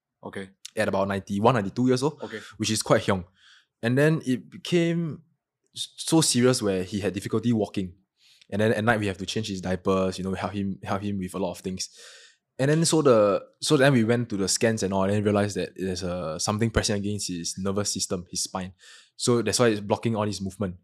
Okay. At about 91, 92 years old. Okay. Which is quite young. And then it became so serious where he had difficulty walking. And then at night we have to change his diapers, you know, we help him help him with a lot of things. And then so the so then we went to the scans and all, and then realized that there's a uh, something pressing against his nervous system, his spine. So that's why it's blocking all his movement.